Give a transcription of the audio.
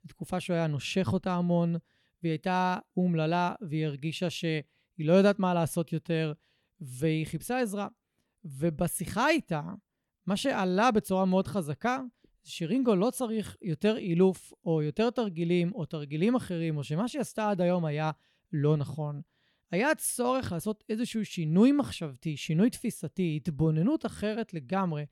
בתקופה שהוא היה נושך אותה המון, והיא הייתה אומללה, והיא הרגישה שהיא לא יודעת מה לעשות יותר, והיא חיפשה עזרה. ובשיחה איתה, מה שעלה בצורה מאוד חזקה, שרינגו לא צריך יותר אילוף, או יותר תרגילים, או תרגילים אחרים, או שמה שהיא עשתה עד היום היה לא נכון. היה צורך לעשות איזשהו שינוי מחשבתי, שינוי תפיסתי, התבוננות אחרת לגמרי